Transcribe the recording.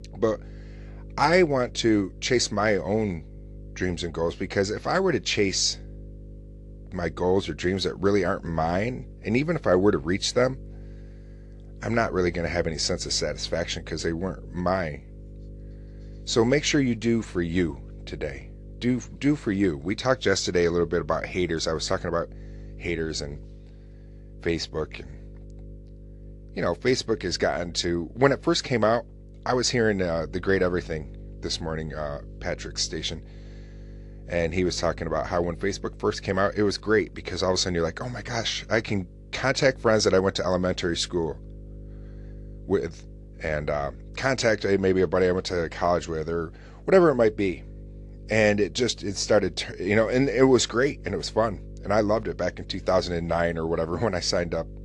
But I want to chase my own dreams and goals because if I were to chase my goals or dreams that really aren't mine, and even if I were to reach them, I'm not really going to have any sense of satisfaction because they weren't my. So make sure you do for you today. Do do for you. We talked yesterday a little bit about haters. I was talking about haters and Facebook and. You know, Facebook has gotten to, when it first came out, I was hearing uh, the great everything this morning, uh, Patrick's station. And he was talking about how when Facebook first came out, it was great because all of a sudden you're like, oh my gosh, I can contact friends that I went to elementary school with and uh, contact maybe a buddy I went to college with or whatever it might be. And it just, it started, to, you know, and it was great and it was fun. And I loved it back in 2009 or whatever when I signed up.